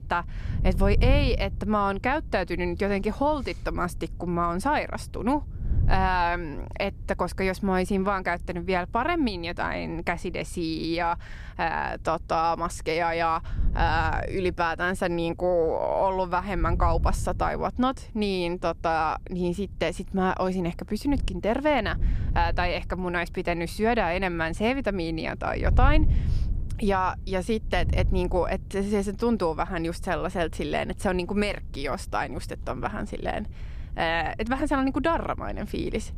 et voi ei, että mä oon käyttäytynyt jotenkin holtittomasti, kun mä oon sairastunut. Ähm, että koska jos mä olisin vaan käyttänyt vielä paremmin jotain käsidesiä ja ää, tota, maskeja ja ää, ylipäätänsä niin kuin ollut vähemmän kaupassa tai what not, niin, tota, niin sitten sit mä olisin ehkä pysynytkin terveenä ää, tai ehkä mun olisi pitänyt syödä enemmän C-vitamiinia tai jotain. Ja, ja sitten, että et, niin et, se, se tuntuu vähän just sellaiselta silleen, että se on niin kuin merkki jostain just, että on vähän silleen. Et vähän sellainen niin kuin darramainen fiilis,